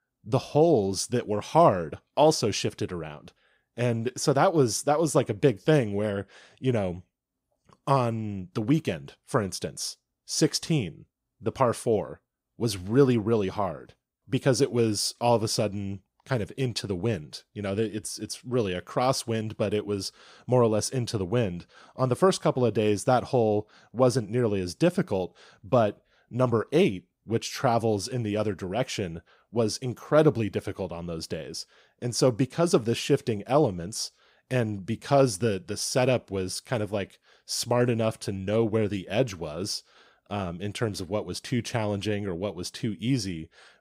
the holes that were hard also shifted around and so that was that was like a big thing where you know on the weekend for instance 16 the par four was really really hard because it was all of a sudden kind of into the wind. You know, it's, it's really a crosswind, but it was more or less into the wind. On the first couple of days, that hole wasn't nearly as difficult, but number eight, which travels in the other direction, was incredibly difficult on those days. And so, because of the shifting elements and because the, the setup was kind of like smart enough to know where the edge was. Um, in terms of what was too challenging or what was too easy,